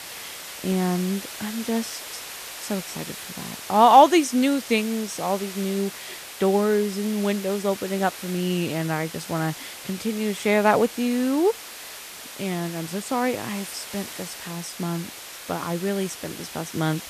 and I'm just so excited for that. All, all these new things, all these new doors and windows opening up for me, and I just want to continue to share that with you. And I'm so sorry. I've spent this past month, but I really spent this past month